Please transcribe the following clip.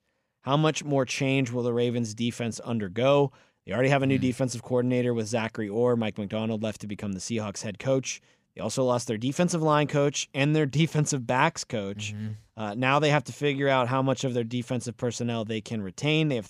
How much more change will the Ravens defense undergo? They already have a new mm. defensive coordinator with Zachary Orr. Mike McDonald left to become the Seahawks head coach. They also lost their defensive line coach and their defensive backs coach. Mm-hmm. Uh, now they have to figure out how much of their defensive personnel they can retain. They